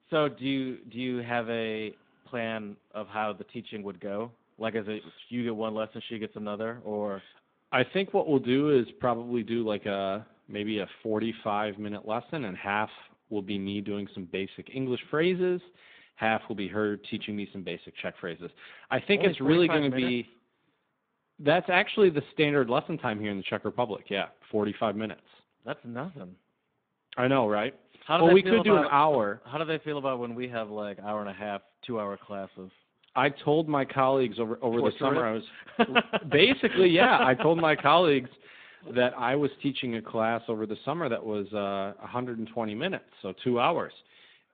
So do you do you have a plan of how the teaching would go? Like, as you get one lesson, she gets another, or? I think what we'll do is probably do like a maybe a forty-five minute lesson, and half will be me doing some basic English phrases, half will be her teaching me some basic Czech phrases. I think Only it's really going to be. That's actually the standard lesson time here in the Czech Republic. Yeah, forty-five minutes. That's nothing. I know, right? How do well, they feel we could about, do an hour. So how do they feel about when we have like hour and a half, two-hour classes? I told my colleagues over, over the summer I was basically, yeah. I told my colleagues that I was teaching a class over the summer that was uh, 120 minutes, so two hours.